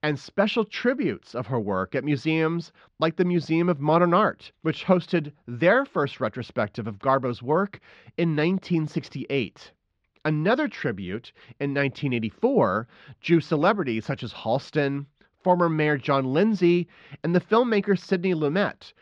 and special tributes of her work at museums like the Museum of Modern Art, which hosted their first retrospective of Garbo's work in 1968. Another tribute in 1984 drew celebrities such as Halston, former mayor John Lindsay, and the filmmaker Sidney Lumet,